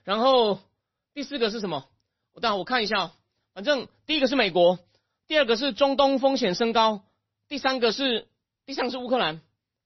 。然后第四个是什么？等下我看一下、喔。反正第一个是美国，第二个是中东风险升高，第三个是第三个是乌克兰